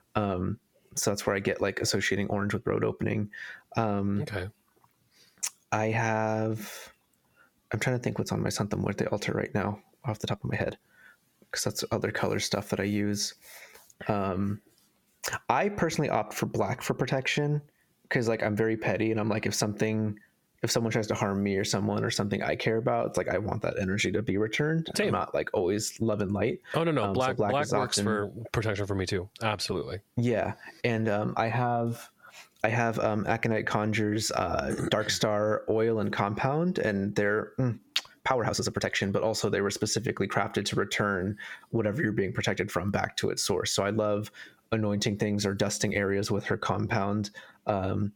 um, so that's where I get like associating orange with road opening um, okay. I have I'm trying to think what's on my something where the alter right now off the top of my head because that's other color stuff that I use um, I personally opt for black for protection because like I'm very petty and I'm like if something if someone tries to harm me or someone or something i care about it's like i want that energy to be returned I'm not like always love and light oh no no um, black, so black black is often... works for protection for me too absolutely yeah and um, i have i have um, aconite conjures uh, dark star oil and compound and they're mm, powerhouses of protection but also they were specifically crafted to return whatever you're being protected from back to its source so i love anointing things or dusting areas with her compound um